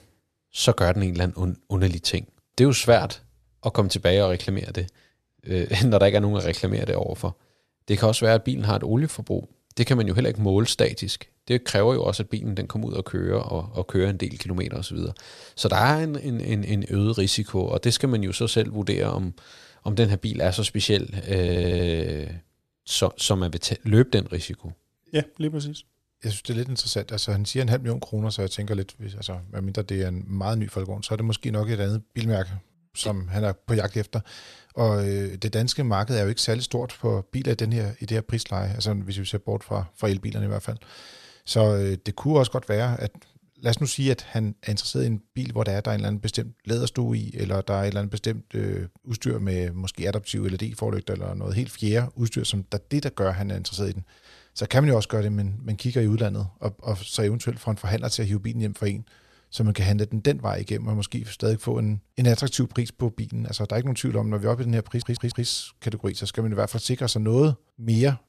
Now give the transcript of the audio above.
så gør den en eller anden un- underlig ting. Det er jo svært at komme tilbage og reklamere det, øh, når der ikke er nogen, at reklamere det overfor. Det kan også være, at bilen har et olieforbrug. Det kan man jo heller ikke måle statisk. Det kræver jo også, at bilen den kommer ud køre, og, og kører en del kilometer osv. Så der er en, en, en øget risiko, og det skal man jo så selv vurdere, om, om den her bil er så speciel, øh, så, så man vil tæ- løbe den risiko. Ja, lige præcis. Jeg synes, det er lidt interessant. Altså han siger en halv million kroner, så jeg tænker lidt, hvis, altså hvad mindre det er en meget ny folkevogn, så er det måske nok et andet bilmærke, som det. han er på jagt efter. Og øh, det danske marked er jo ikke særlig stort for biler i, den her, i det her prisleje, altså hvis vi ser bort fra, fra elbilerne i hvert fald. Så øh, det kunne også godt være, at lad os nu sige, at han er interesseret i en bil, hvor der er der er en eller anden bestemt læderstue i, eller der er et eller andet bestemt øh, udstyr med måske adaptiv LED-forlygter eller noget helt fjerde udstyr, som der er det, der gør, at han er interesseret i den. Så kan man jo også gøre det, men man kigger i udlandet, og så eventuelt får en forhandler til at hive bilen hjem for en, så man kan handle den den vej igennem, og måske stadig få en, en attraktiv pris på bilen. Altså der er ikke nogen tvivl om, når vi er oppe i den her priskategori, så skal man i hvert fald sikre sig noget mere,